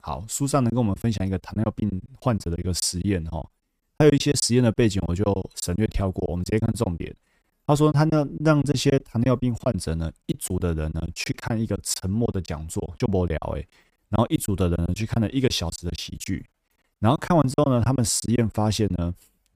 好，书上能跟我们分享一个糖尿病患者的一个实验哈，还有一些实验的背景我就省略跳过，我们直接看重点。他说他呢，让这些糖尿病患者呢，一组的人呢去看一个沉默的讲座，就无聊诶。然后一组的人呢去看了一个小时的喜剧，然后看完之后呢，他们实验发现呢